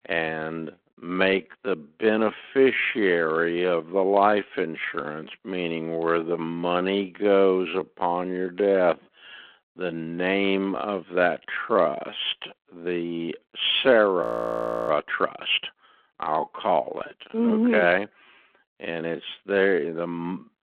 and make the beneficiary of the life insurance, meaning where the money goes upon your death, the name of that trust, the Sarah Trust, I'll call it. Mm-hmm. Okay, and it's there. the